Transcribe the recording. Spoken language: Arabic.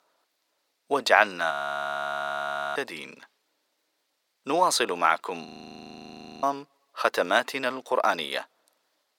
واجعلنا مهتدين نواصل معكم الكرام ختماتنا القرآنية